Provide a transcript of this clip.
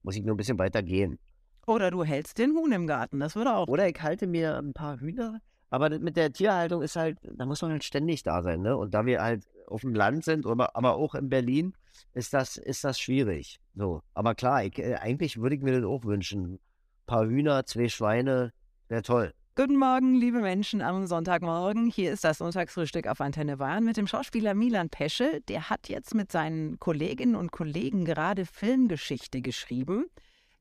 Muss ich nur ein bisschen weiter gehen. Oder du hältst den Huhn im Garten, das würde auch. Oder ich halte mir ein paar Hühner, aber mit der Tierhaltung ist halt, da muss man halt ständig da sein, ne? Und da wir halt auf dem Land sind, aber auch in Berlin, ist das, ist das schwierig. So. Aber klar, ich, eigentlich würde ich mir das auch wünschen. Ein paar Hühner, zwei Schweine, wäre toll. Guten Morgen, liebe Menschen, am Sonntagmorgen. Hier ist das Sonntagsfrühstück auf Antenne Bayern mit dem Schauspieler Milan Peschel. Der hat jetzt mit seinen Kolleginnen und Kollegen gerade Filmgeschichte geschrieben.